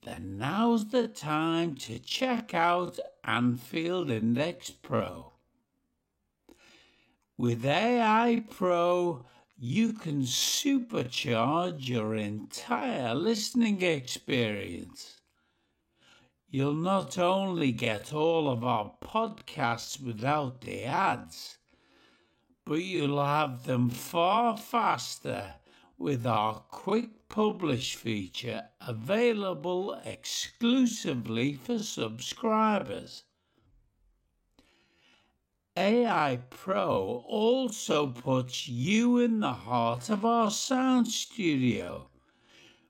then now's the time to check out Anfield Index Pro. With AI Pro, you can supercharge your entire listening experience. You'll not only get all of our podcasts without the ads, but you'll have them far faster with our quick publish feature available exclusively for subscribers. AI Pro also puts you in the heart of our sound studio.